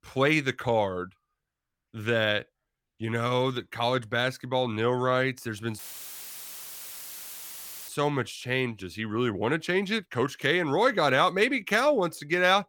play the card that you know that college basketball nil rights there's been so much change. Does he really want to change it? Coach K and Roy got out. Maybe Cal wants to get out,